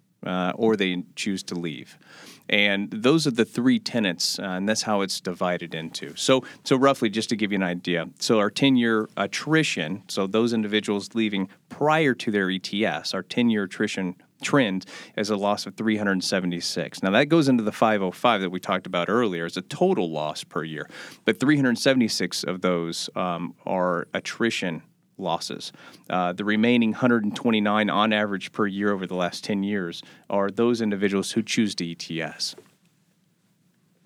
uh, or they choose to leave. And those are the three tenants, uh, and that is how it is divided into. So, so roughly, just to give you an idea, so our 10 year attrition, so those individuals leaving prior to their ETS, our 10 year attrition. Trend as a loss of 376. Now, that goes into the 505 that we talked about earlier as a total loss per year. But 376 of those um, are attrition losses. Uh, the remaining 129 on average per year over the last 10 years are those individuals who choose to ETS.